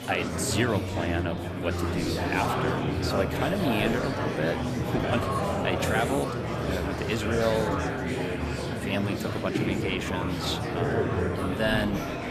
i had zero plan of what to do after so i kind of meandered a little bit when i traveled I went to Israel. We, our family took a bunch of vacations, um, and then